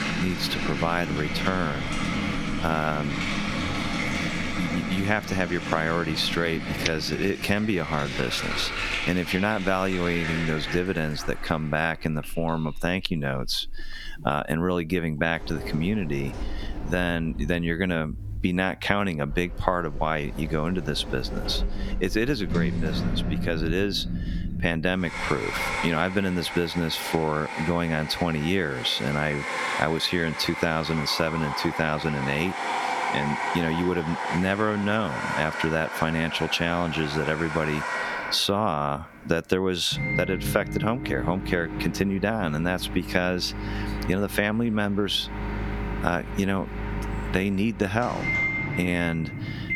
needs to provide a return. Um, you have to have your priorities straight because it can be a hard business. And if you're not valuating those dividends that come back in the form of thank you notes uh, and really giving back to the community, then then you're going to be not counting a big part of why you go into this business. It's, it is a great business because it is pandemic proof. You know, I've been in this business for going on 20 years, and I, I was here in 2007 and 2008. And you know, you would have never known after that financial challenges that everybody saw that there was that it affected home care. Home care continued on, and that's because you know the family members, uh, you know, they need the help, and